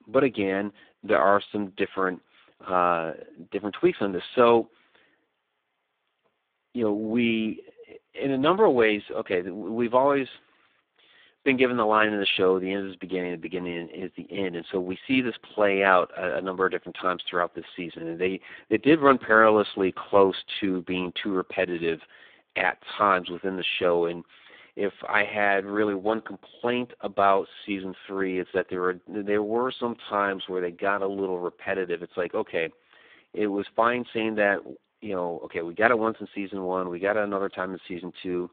but again there are some different uh different tweaks on this so you know we in a number of ways okay we've always been given the line in the show, the end is the beginning, the beginning is the end. And so we see this play out a, a number of different times throughout this season. And they they did run perilously close to being too repetitive at times within the show. And if I had really one complaint about season three, it's that there were there were some times where they got a little repetitive. It's like, okay, it was fine saying that, you know, okay, we got it once in season one, we got it another time in season two.